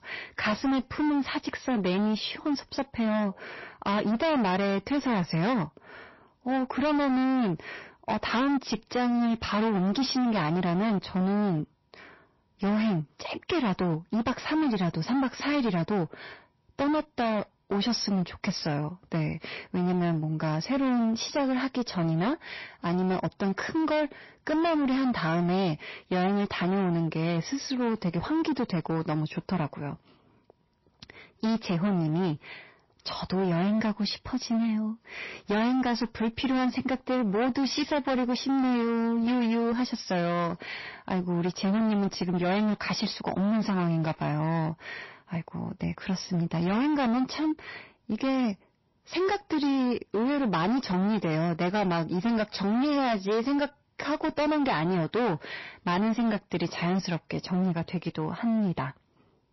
가슴에 품은 사직서 내니 시원섭섭해요. 아, 이달 말에 퇴사하세요? 어, 그러면은, 어, 다음 직장을 바로 옮기시는 게 아니라면 저는 여행, 짧게라도, 2박 3일이라도, 3박 4일이라도 떠났다 오셨으면 좋겠어요. 네. 왜냐면 뭔가 새로운 시작을 하기 전이나 아니면 어떤 큰걸 끝 마무리 한 다음에 여행을 다녀오는 게 스스로 되게 환기도 되고 너무 좋더라고요. 이 재호님이 저도 여행 가고 싶어지네요. 여행 가서 불필요한 생각들 모두 씻어버리고 싶네요. 유유하셨어요. 아이고 우리 재호님은 지금 여행을 가실 수가 없는 상황인가봐요. 아이고 네 그렇습니다. 여행 가면 참 이게 생각들이 의외로 많이 정리돼요. 내가 막이 생각 정리해야지 생각. 하고 떠난 게 아니어도 많은 생각들이 자연스럽게 정리가 되기도 합니다.